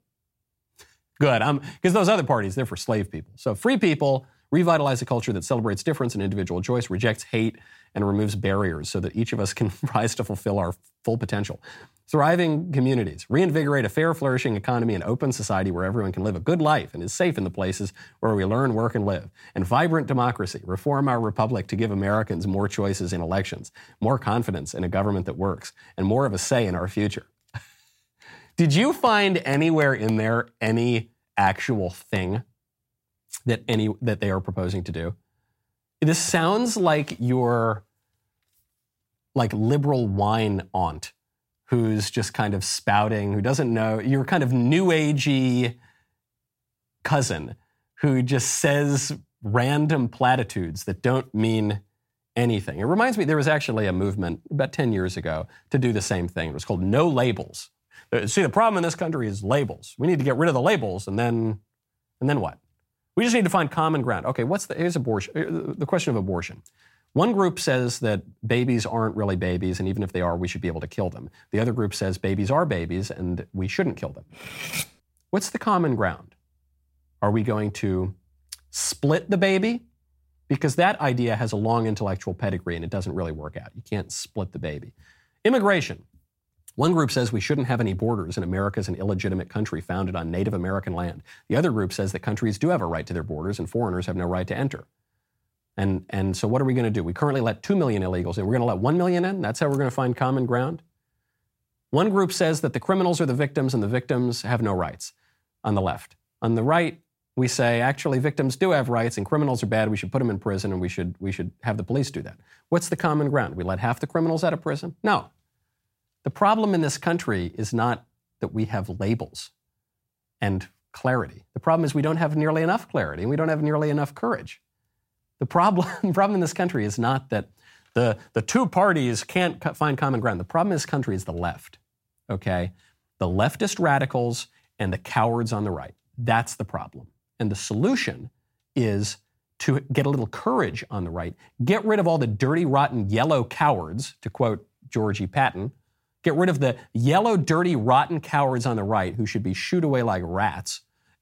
Good, because those other parties they're for slave people. So, free people. Revitalize a culture that celebrates difference and in individual choice, rejects hate, and removes barriers so that each of us can rise to fulfill our full potential. Thriving communities. Reinvigorate a fair, flourishing economy and open society where everyone can live a good life and is safe in the places where we learn, work, and live. And vibrant democracy. Reform our republic to give Americans more choices in elections, more confidence in a government that works, and more of a say in our future. Did you find anywhere in there any actual thing? That any that they are proposing to do. This sounds like your like liberal wine aunt who's just kind of spouting, who doesn't know your kind of new agey cousin who just says random platitudes that don't mean anything. It reminds me there was actually a movement about 10 years ago to do the same thing. It was called no labels. See, the problem in this country is labels. We need to get rid of the labels and then and then what? We just need to find common ground. Okay, what's the, here's abortion, the question of abortion? One group says that babies aren't really babies, and even if they are, we should be able to kill them. The other group says babies are babies, and we shouldn't kill them. What's the common ground? Are we going to split the baby? Because that idea has a long intellectual pedigree, and it doesn't really work out. You can't split the baby. Immigration. One group says we shouldn't have any borders and America is an illegitimate country founded on Native American land. The other group says that countries do have a right to their borders and foreigners have no right to enter. And, and so, what are we going to do? We currently let 2 million illegals in. We're going to let 1 million in? That's how we're going to find common ground? One group says that the criminals are the victims and the victims have no rights on the left. On the right, we say actually victims do have rights and criminals are bad. We should put them in prison and we should, we should have the police do that. What's the common ground? We let half the criminals out of prison? No. The problem in this country is not that we have labels and clarity. The problem is we don't have nearly enough clarity and we don't have nearly enough courage. The problem, the problem in this country is not that the, the two parties can't find common ground. The problem in this country is the left, okay? The leftist radicals and the cowards on the right. That's the problem. And the solution is to get a little courage on the right, get rid of all the dirty, rotten, yellow cowards, to quote George Patton. Get rid of the yellow, dirty, rotten cowards on the right who should be shoot away like rats,